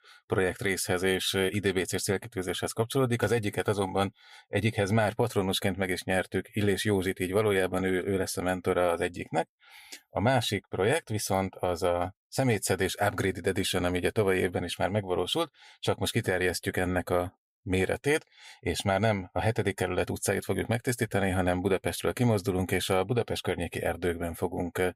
projekt részhez és idbc és célkitűzéshez kapcsolódik. Az egyiket azonban egyikhez már patronusként meg is nyertük, Illés Józit, így valójában ő, ő lesz a mentora az egyiknek. A másik projekt viszont az a szemétszedés Upgraded Edition, ami ugye tavaly évben is már megvalósult, csak most kiterjesztjük ennek a méretét, és már nem a 7. kerület utcáit fogjuk megtisztítani, hanem Budapestről kimozdulunk, és a Budapest környéki erdőkben fogunk